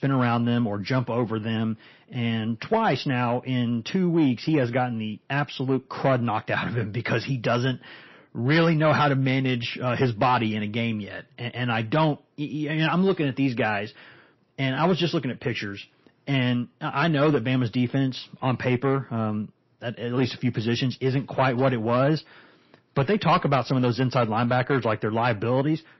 around them or jump over them. And twice now in two weeks, he has gotten the absolute crud knocked out of him because he doesn't really know how to manage uh, his body in a game yet. And, and I don't, I mean, I'm looking at these guys and I was just looking at pictures. And I know that Bama's defense on paper, um, at, at least a few positions, isn't quite what it was. But they talk about some of those inside linebackers, like their liabilities.